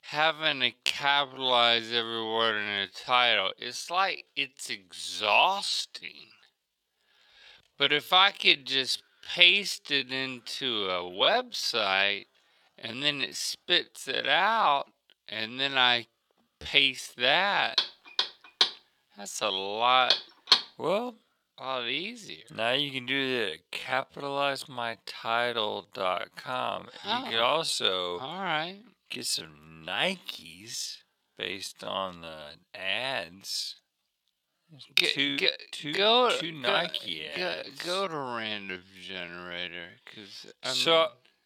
having to capitalize every word in a title. It's like it's exhausting. But if I could just paste it into a website and then it spits it out, and then I paste that, that's a lot. Well, a lot easier. Now you can do that at capitalizemytitle.com. Oh, you can also all right. get some Nikes based on the ads. Two, go to Nike. Go, ads. Go, go to random generator because I mean, so,